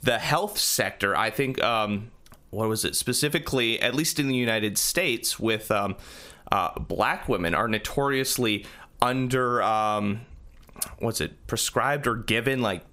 the health sector. I think, um what was it specifically, at least in the United States, with um, uh, black women are notoriously under, um, what's it, prescribed or given like